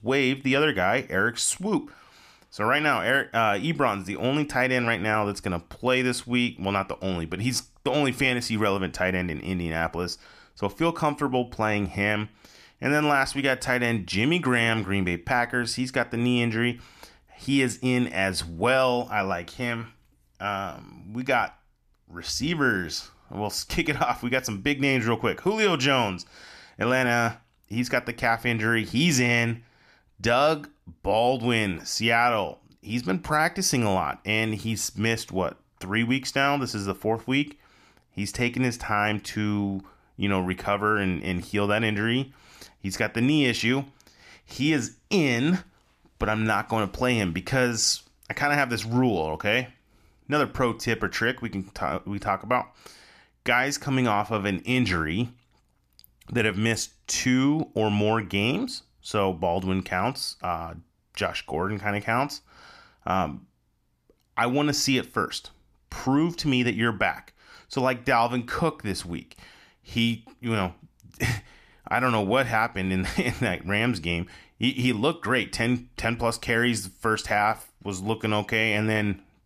waived the other guy eric swoop so right now eric uh, ebron's the only tight end right now that's going to play this week well not the only but he's the only fantasy relevant tight end in indianapolis so feel comfortable playing him and then last we got tight end jimmy graham green bay packers he's got the knee injury he is in as well. I like him. Um, we got receivers. We'll kick it off. We got some big names real quick. Julio Jones, Atlanta. He's got the calf injury. He's in. Doug Baldwin, Seattle. He's been practicing a lot and he's missed what three weeks now. This is the fourth week. He's taking his time to you know recover and, and heal that injury. He's got the knee issue. He is in. But I'm not going to play him because I kind of have this rule. Okay, another pro tip or trick we can t- we talk about? Guys coming off of an injury that have missed two or more games, so Baldwin counts. Uh, Josh Gordon kind of counts. Um, I want to see it first. Prove to me that you're back. So like Dalvin Cook this week, he you know. I don't know what happened in, in that Rams game. He, he looked great. Ten, 10 plus carries the first half was looking okay, and then